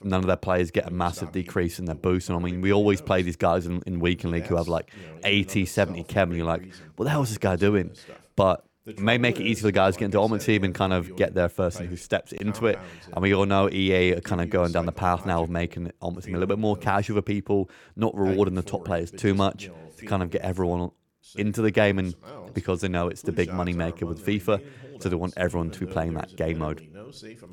none of their players get a massive decrease in their boost. and I mean, we always play these guys in, in Weekend League who have like 80, 70 chem and you're like, what the hell is this guy doing? But it may make it easy for the guys to get into Ultimate team and kind of get their first and who steps into it and we all know ea are kind of going down the path now of making allman team a little bit more casual for people not rewarding the top players too much to kind of get everyone into the game and because they know it's the big money maker with fifa so they want everyone to be playing that game mode